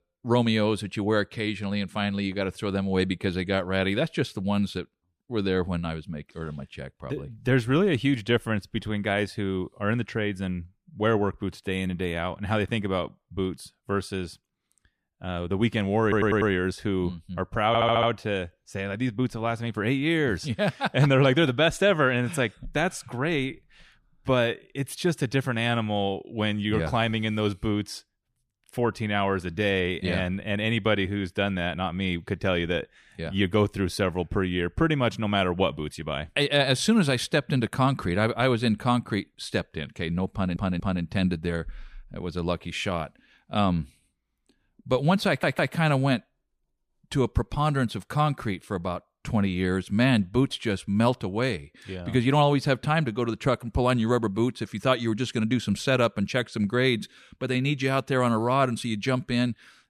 Romeos that you wear occasionally, and finally you got to throw them away because they got ratty. That's just the ones that were there when I was making or in my check, probably. There's really a huge difference between guys who are in the trades and wear work boots day in and day out, and how they think about boots versus uh, the weekend warriors who mm-hmm. are proud to say like these boots have lasted me for eight years, yeah. and they're like they're the best ever. And it's like that's great, but it's just a different animal when you're yeah. climbing in those boots. 14 hours a day. Yeah. And, and anybody who's done that, not me, could tell you that yeah. you go through several per year, pretty much no matter what boots you buy. I, as soon as I stepped into concrete, I, I was in concrete, stepped in. Okay. No pun intended there. It was a lucky shot. Um, but once I kind of went to a preponderance of concrete for about 20 years, man, boots just melt away yeah. because you don't always have time to go to the truck and pull on your rubber boots. If you thought you were just going to do some setup and check some grades, but they need you out there on a rod. And so you jump in